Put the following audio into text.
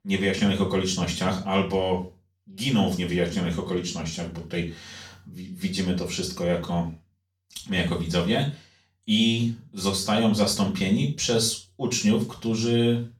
niewyjaśnionych okolicznościach, albo giną w niewyjaśnionych okolicznościach, bo tutaj w- widzimy to wszystko jako, my jako widzowie, i zostają zastąpieni przez uczniów, którzy,